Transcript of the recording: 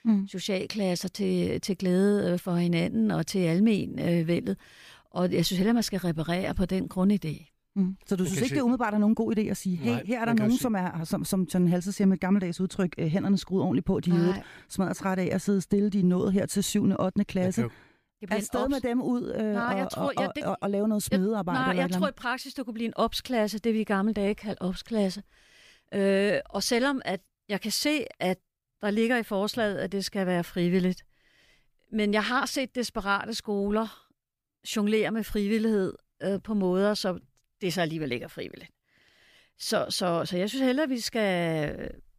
socialklasser til, til glæde for hinanden og til almen vældet. Og jeg synes heller, man skal reparere på den grund i dag. Mm. Så du, du synes ikke, se. det er umiddelbart, at der er nogen god idé at sige, hey, her er der nogen, se. som, er som, som John halsen siger med et gammeldags udtryk, hænderne skruet ordentligt på, de noget, er smadret af at sidde stille, de er nået her til 7. og 8. klasse. Okay at stå ops- med dem ud øh, nej, jeg og, og, tror, ja, det, og, og lave noget smiddearbejde jeg, arbejde, nej, eller jeg, eller jeg eller tror et eller i praksis det kunne blive en opsklasse det vi i gamle dage kalder opsklasse øh, og selvom at jeg kan se at der ligger i forslaget at det skal være frivilligt men jeg har set desperate skoler jonglere med frivillighed øh, på måder så det så alligevel ikke er frivilligt så så så jeg synes heller vi skal